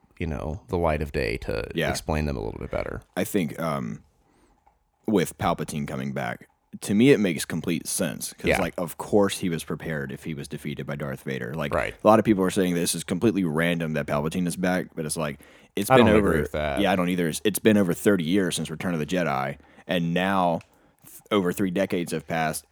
You know, the light of day to yeah. explain them a little bit better. I think um with Palpatine coming back to me, it makes complete sense because, yeah. like, of course he was prepared if he was defeated by Darth Vader. Like, right. a lot of people are saying this is completely random that Palpatine is back, but it's like it's I been don't over. Agree with that. Yeah, I don't either. It's, it's been over thirty years since Return of the Jedi, and now th- over three decades have passed,